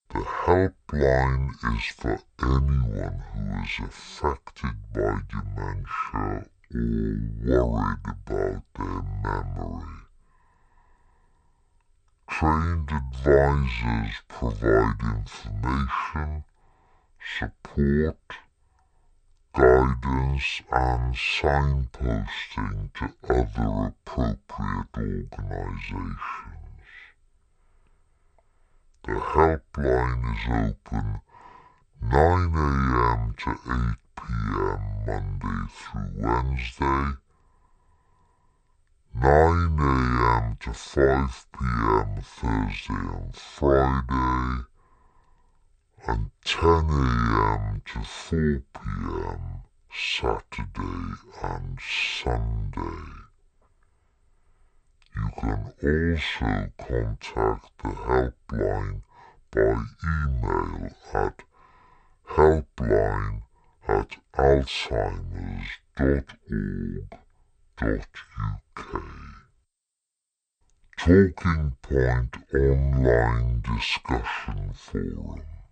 The helpline is for anyone who is affected by dementia or worried about their memory. Trained advisors provide information, support, guidance, and signposting to other appropriate organisations. The helpline is open 9am to 8pm Monday through Wednesday, 9am to 5pm Thursday and Friday, and 10am to 4pm Saturday and Sunday. You can also contact the helpline by email at helpline at Alzheimer's.org.uk. Talking Point Online Discussion Forum